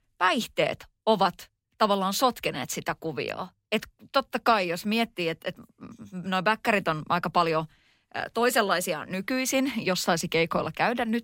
päihteet ovat tavallaan sotkeneet sitä kuvioa. Et totta kai, jos miettii, että et noin on aika paljon toisenlaisia nykyisin, jos saisi keikoilla käydä